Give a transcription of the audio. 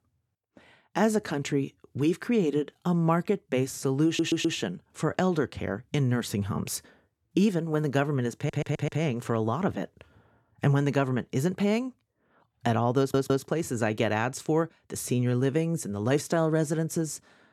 As a country, we've created a market based solution for elder care in nursing homes, even when the government is paying for a lot of it. And when the government isn't paying, at all those places I get ads for the senior livings and the lifestyle residences,